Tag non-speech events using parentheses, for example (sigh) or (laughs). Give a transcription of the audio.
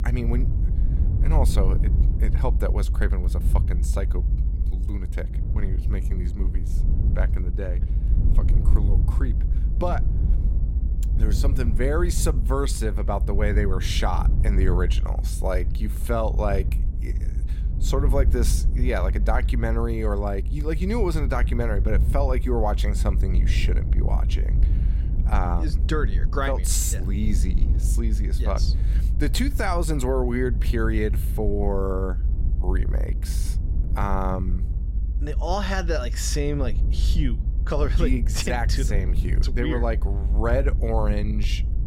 I mean, when and also it it helped that Wes Craven was a fucking psycho lunatic when he was making these movies back in the day, (laughs) fucking cruel little creep. But there was something very subversive about the way they were shot in the originals. Like you felt like. Sort of like this, yeah, like a documentary, or like, you, like you knew it wasn't a documentary, but it felt like you were watching something you shouldn't be watching. Um, it was dirtier, grimey, sleazy, yeah. sleazy as yes. fuck. The two thousands were a weird period for remakes, um, and they all had that like same like hue color, the like, exact same them. hue. It's they weird. were like red orange. Uh,